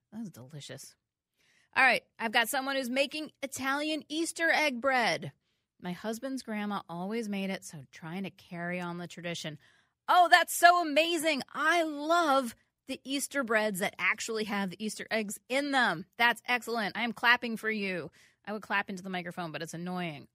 that's delicious all right i've got someone who's making italian easter egg bread my husband's grandma always made it, so trying to carry on the tradition. Oh, that's so amazing. I love the Easter breads that actually have the Easter eggs in them. That's excellent. I am clapping for you. I would clap into the microphone, but it's annoying.